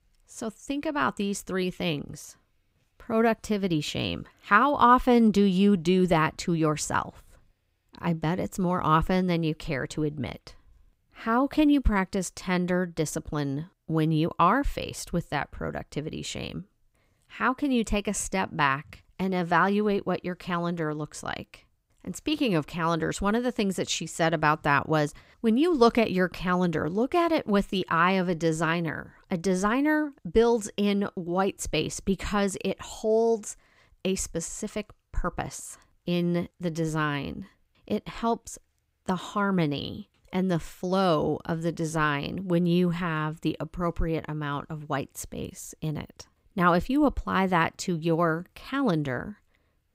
So think about these three things productivity shame. How often do you do that to yourself? I bet it's more often than you care to admit. How can you practice tender discipline? When you are faced with that productivity shame, how can you take a step back and evaluate what your calendar looks like? And speaking of calendars, one of the things that she said about that was when you look at your calendar, look at it with the eye of a designer. A designer builds in white space because it holds a specific purpose in the design, it helps the harmony. And the flow of the design when you have the appropriate amount of white space in it. Now, if you apply that to your calendar,